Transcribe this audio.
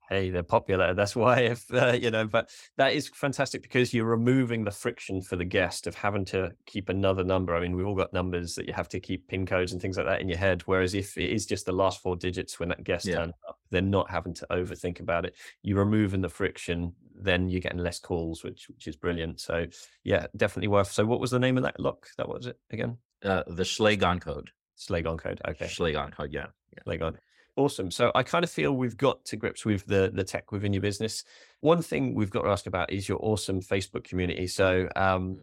Hey, they're popular. That's why if, uh, you know, but that is fantastic because you're removing the friction for the guest of having to keep another number. I mean, we all got numbers that you have to keep, pin codes and things like that in your head. Whereas if it is just the last four digits when that guest yeah. turns up, they're not having to overthink about it. You're removing the friction, then you're getting less calls, which which is brilliant. So yeah, definitely worth. So what was the name of that lock? That what was it again? Uh, the Schlagan code. Schlagan code, okay. Schlagan code, yeah. yeah. Awesome. So I kind of feel we've got to grips with the, the tech within your business. One thing we've got to ask about is your awesome Facebook community. So um,